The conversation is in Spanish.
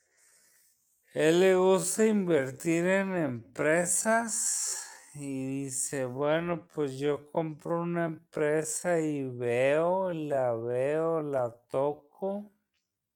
Él le gusta invertir en empresas y dice, bueno, pues yo compro una empresa y veo, la veo, la toco,